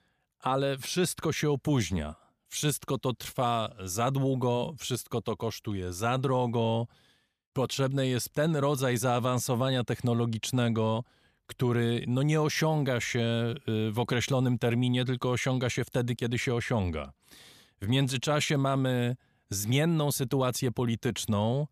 ale wszystko się opóźnia. Wszystko to trwa za długo, wszystko to kosztuje za drogo. Potrzebny jest ten rodzaj zaawansowania technologicznego, który no, nie osiąga się w określonym terminie, tylko osiąga się wtedy, kiedy się osiąga. W międzyczasie mamy Zmienną sytuację polityczną,